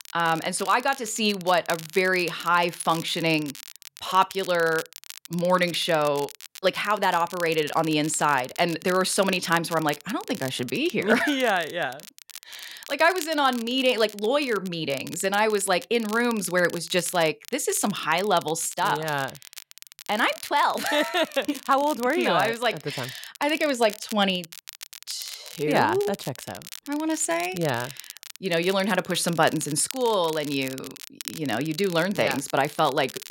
Um, and so I got to see what a very high functioning, popular morning show, like how that operated on the inside. And there were so many times where I'm like, I don't think I should be here. yeah, yeah. Like I was in on meeting, like lawyer meetings, and I was like in rooms where it was just like this is some high level stuff. Yeah. and I'm twelve. how old were you? No, at I was like, the time. I think I was like twenty-two. Yeah, that checks out. I want to say, yeah. You know, you learn how to push some buttons in school, and you, you know, you do learn things. Yeah. But I felt like